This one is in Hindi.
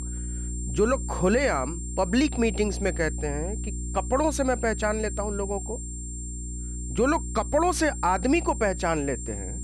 जो लोग खुलेआम पब्लिक मीटिंग्स में कहते हैं कि कपड़ों से मैं पहचान लेता हूँ लोगों को जो लोग कपड़ों से आदमी को पहचान लेते हैं